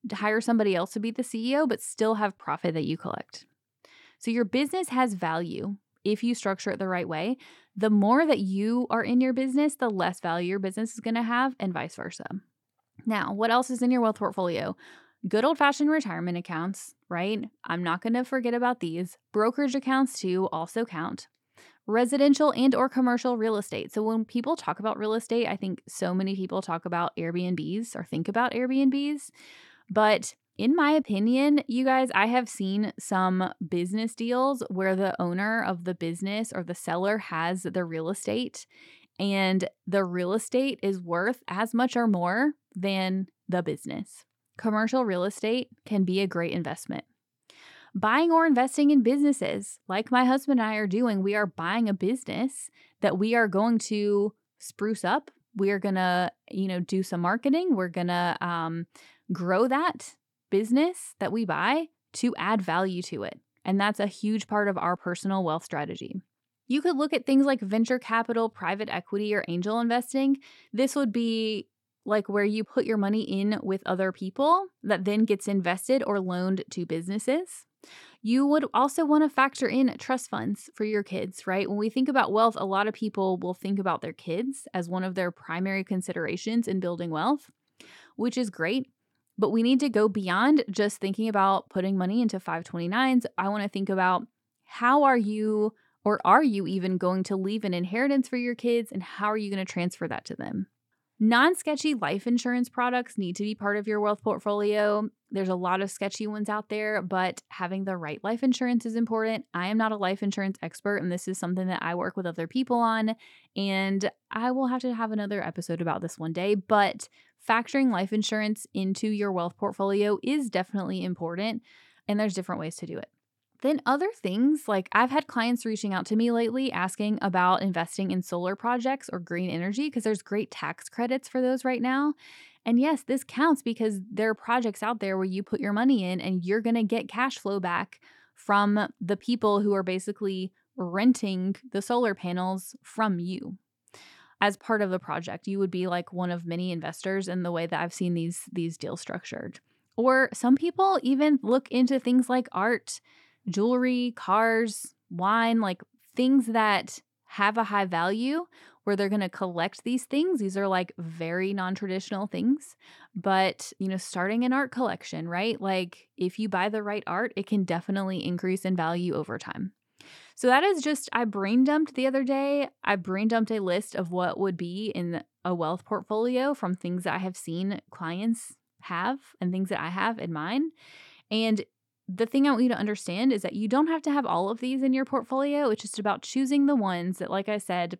to hire somebody else to be the CEO but still have profit that you collect. So your business has value if you structure it the right way. The more that you are in your business, the less value your business is going to have and vice versa. Now, what else is in your wealth portfolio? Good old-fashioned retirement accounts right i'm not going to forget about these brokerage accounts too also count residential and or commercial real estate so when people talk about real estate i think so many people talk about airbnbs or think about airbnbs but in my opinion you guys i have seen some business deals where the owner of the business or the seller has the real estate and the real estate is worth as much or more than the business commercial real estate can be a great investment buying or investing in businesses like my husband and i are doing we are buying a business that we are going to spruce up we are going to you know do some marketing we're going to um, grow that business that we buy to add value to it and that's a huge part of our personal wealth strategy you could look at things like venture capital private equity or angel investing this would be like where you put your money in with other people that then gets invested or loaned to businesses. You would also wanna factor in trust funds for your kids, right? When we think about wealth, a lot of people will think about their kids as one of their primary considerations in building wealth, which is great. But we need to go beyond just thinking about putting money into 529s. I wanna think about how are you or are you even going to leave an inheritance for your kids and how are you gonna transfer that to them? Non sketchy life insurance products need to be part of your wealth portfolio. There's a lot of sketchy ones out there, but having the right life insurance is important. I am not a life insurance expert, and this is something that I work with other people on. And I will have to have another episode about this one day, but factoring life insurance into your wealth portfolio is definitely important, and there's different ways to do it then other things like i've had clients reaching out to me lately asking about investing in solar projects or green energy because there's great tax credits for those right now and yes this counts because there are projects out there where you put your money in and you're going to get cash flow back from the people who are basically renting the solar panels from you as part of the project you would be like one of many investors in the way that i've seen these these deals structured or some people even look into things like art Jewelry, cars, wine, like things that have a high value where they're going to collect these things. These are like very non traditional things. But, you know, starting an art collection, right? Like if you buy the right art, it can definitely increase in value over time. So that is just, I brain dumped the other day. I brain dumped a list of what would be in a wealth portfolio from things that I have seen clients have and things that I have in mine. And the thing I want you to understand is that you don't have to have all of these in your portfolio. It's just about choosing the ones that, like I said,